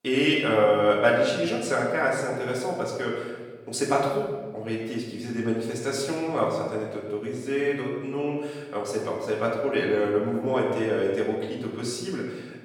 Et euh, bah, les gilets jaunes, c'est un cas assez intéressant parce qu'on ne sait pas trop. En réalité, est-ce qui faisaient des manifestations Alors, certaines étaient autorisées, d'autres non. Alors, on ne savait pas trop, les, le, le mouvement était euh, hétéroclite au possible.